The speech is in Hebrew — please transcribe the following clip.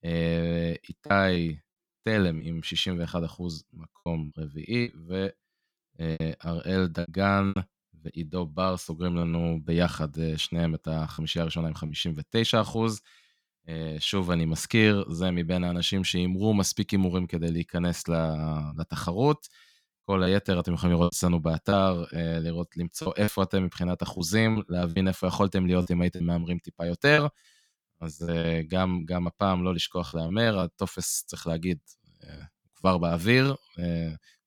איתי תלם עם 61% מקום רביעי ו... אראל דגן ועידו בר סוגרים לנו ביחד, שניהם את החמישייה הראשונה עם 59%. אחוז, שוב, אני מזכיר, זה מבין האנשים שאימרו מספיק הימורים כדי להיכנס לתחרות. כל היתר אתם יכולים לראות אצלנו באתר, לראות, למצוא איפה אתם מבחינת אחוזים, להבין איפה יכולתם להיות אם הייתם מהמרים טיפה יותר. אז גם, גם הפעם לא לשכוח להמר, הטופס, צריך להגיד, כבר באוויר.